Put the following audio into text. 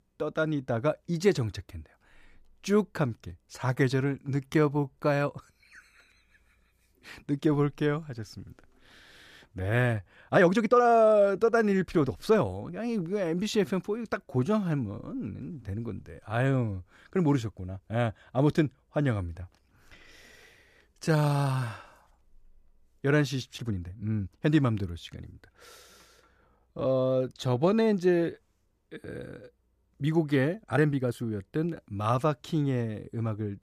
이제 정착했네요. 쭉 함께 사계절을 느껴 볼까요? 느껴 볼게요. 하셨습니다. 네. 아, 여기저기 떠다다닐 떠나, 필요도 없어요. 그냥 이거 MBC FM 4딱 고정하면 되는 건데. 아유. 그럼 모르셨구나. 네. 아무튼 환영합니다. 자. 11시 17분인데. 음. 핸디맘 들로 시간입니다. 어, 저번에 이제 에... 미국의 R&B 가수였던 마바킹의 음악을